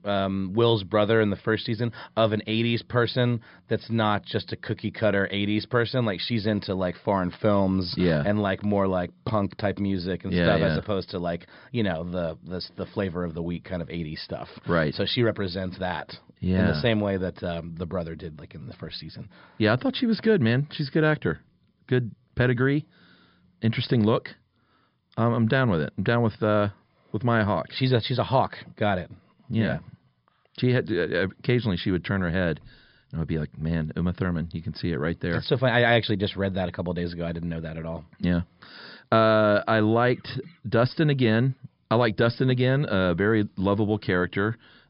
um, Will's brother in the first season, of an 80s person that's not just a cookie cutter 80s person. Like, she's into like foreign films yeah. and like more like punk type music and yeah, stuff yeah. as opposed to like, you know, the the, the flavor of the week kind of 80s stuff. Right. So she represents that yeah. in the same way that um, the brother did like in the first season. Yeah, I thought she was good, man. She's a good actor, good pedigree. Interesting look, I'm down with it. I'm down with uh, with Maya Hawk. She's a she's a hawk. Got it. Yeah. yeah. She had to, uh, occasionally she would turn her head, and I would be like, "Man, Uma Thurman, you can see it right there." That's so funny. I, I actually just read that a couple of days ago. I didn't know that at all. Yeah. Uh, I liked Dustin again. I like Dustin again. A very lovable character.